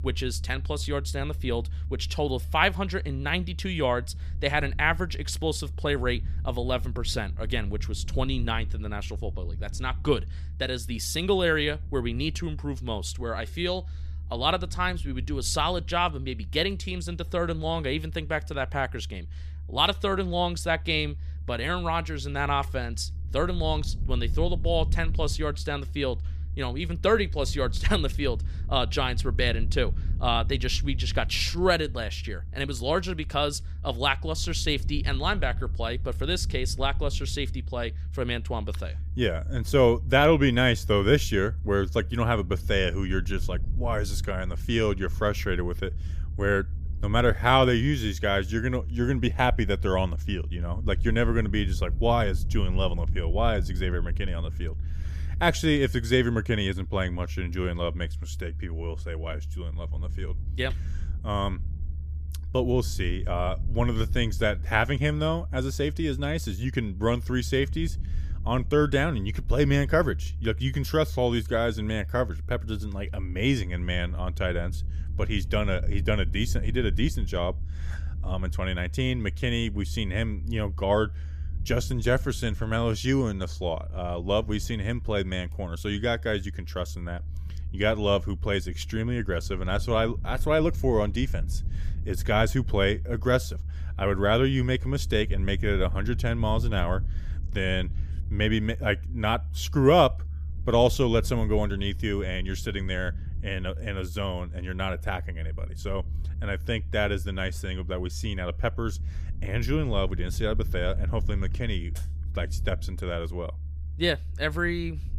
which is 10 plus yards down the field, which totaled 592 yards. They had an average explosive play rate of 11%, again, which was 29th in the National Football League. That's not good. That is the single area where we need to improve most, where I feel. A lot of the times we would do a solid job of maybe getting teams into third and long. I even think back to that Packers game. A lot of third and longs that game, but Aaron Rodgers in that offense, third and longs, when they throw the ball 10 plus yards down the field, you know, even thirty plus yards down the field, uh, Giants were bad in two. Uh, they just we just got shredded last year. And it was largely because of lackluster safety and linebacker play. But for this case, lackluster safety play from Antoine Bethea. Yeah. And so that'll be nice though this year, where it's like you don't have a Bethea who you're just like, Why is this guy on the field? You're frustrated with it. Where no matter how they use these guys, you're gonna you're gonna be happy that they're on the field, you know? Like you're never gonna be just like, Why is Julian Love on the field? Why is Xavier McKinney on the field? Actually, if Xavier McKinney isn't playing much and Julian Love makes a mistake, people will say why is Julian Love on the field? Yeah, um, but we'll see. Uh, one of the things that having him though as a safety is nice is you can run three safeties on third down and you can play man coverage. you, like, you can trust all these guys in man coverage. Pepper doesn't like amazing in man on tight ends, but he's done a he's done a decent he did a decent job. Um, in twenty nineteen McKinney, we've seen him you know guard justin jefferson from lsu in the slot uh, love we've seen him play man corner so you got guys you can trust in that you got love who plays extremely aggressive and that's what i that's what i look for on defense it's guys who play aggressive i would rather you make a mistake and make it at 110 miles an hour than maybe like not screw up but also let someone go underneath you and you're sitting there in a, in a zone and you're not attacking anybody. So and I think that is the nice thing that we've seen out of Peppers, and Julian Love. We didn't see out of and hopefully McKinney like steps into that as well. Yeah, every